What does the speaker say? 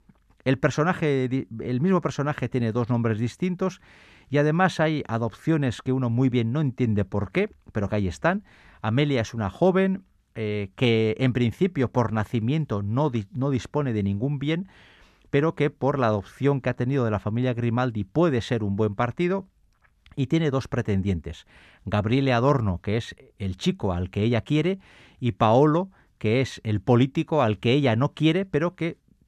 El, personaje, el mismo personaje tiene dos nombres distintos y además hay adopciones que uno muy bien no entiende por qué, pero que ahí están. Amelia es una joven eh, que en principio por nacimiento no, di- no dispone de ningún bien, pero que por la adopción que ha tenido de la familia Grimaldi puede ser un buen partido. Y tiene dos pretendientes, Gabriele Adorno, que es el chico al que ella quiere, y Paolo, que es el político al que ella no quiere, pero que